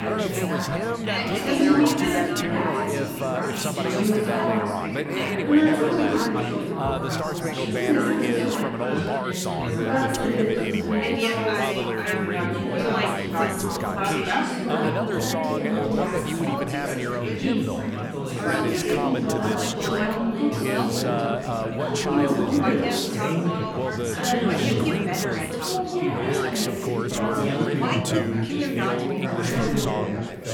I don't know if it was him that put the lyrics to that tune or if uh, if somebody else did that later on. But anyway, nevertheless, uh, the Star Spangled Banner is from an old bar song. The, the tune of it anyway, while the lyrics were written. By Francis Scott Key. Uh, another song, one that you would even have in your own hymnal that is common to this trick, is uh, uh, What Child Is This? Well, the tune is Greensleeves. The lyrics, of course, were written to the old English folk song